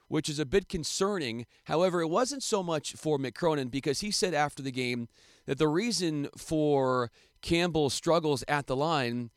which is a bit concerning. However, it wasn't so much for McCronin because he said after the game that the reason for Campbell's struggles at the line